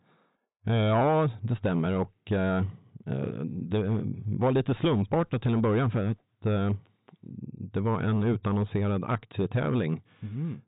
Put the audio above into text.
Ja, det stämmer och eh, det var lite slumpartat till en början. för att... Eh... Det var en utannonserad aktietävling mm.